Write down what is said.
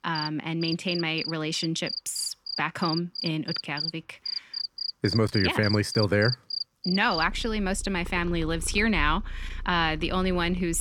and maintain my relationships back home in Utqiaġvik. Is most of your yeah. family still there? no actually most of my family lives here now uh, the only one who's